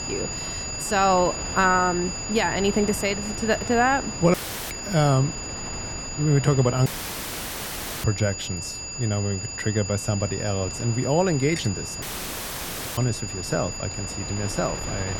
you so um yeah anything to say to, to, the, to that well think um we talk about unconscious projections, you know, when we get triggered by somebody else. And we all engage in this. honest with yourself. I can see it in myself. I